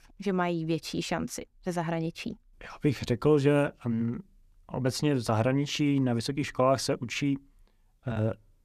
že mají větší šanci ze zahraničí? Já bych řekl, že um, obecně v zahraničí, na vysokých školách se učí